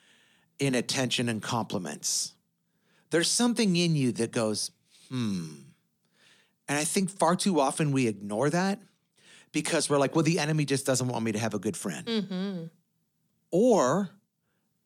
In attention and compliments. There's something in you that goes, hmm. And I think far too often we ignore that because we're like, well, the enemy just doesn't want me to have a good friend. Mm-hmm. Or